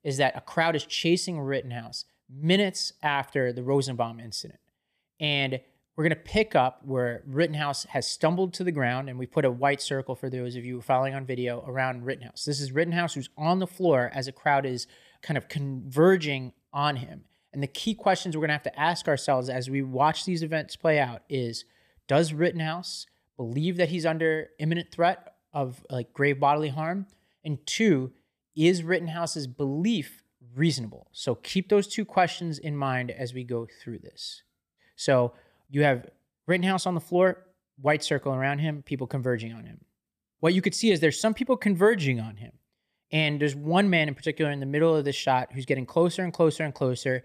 is that a crowd is chasing Rittenhouse minutes after the Rosenbaum incident. And we're gonna pick up where Rittenhouse has stumbled to the ground, and we put a white circle for those of you following on video around Rittenhouse. This is Rittenhouse who's on the floor as a crowd is kind of converging on him. And the key questions we're gonna to have to ask ourselves as we watch these events play out is Does Rittenhouse believe that he's under imminent threat of like grave bodily harm? And two, is Rittenhouse's belief reasonable? So keep those two questions in mind as we go through this. So you have Rittenhouse on the floor, white circle around him, people converging on him. What you could see is there's some people converging on him. And there's one man in particular in the middle of this shot who's getting closer and closer and closer.